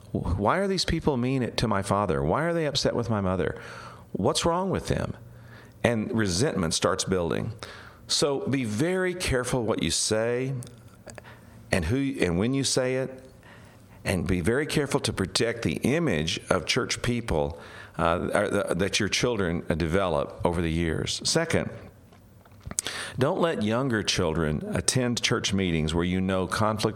why are these people mean it to my father? Why are they upset with my mother? What's wrong with them? And resentment starts building. So be very careful what you say and who, and when you say it, and be very careful to protect the image of church people uh, the, that your children develop over the years. Second, don't let younger children attend church meetings where you know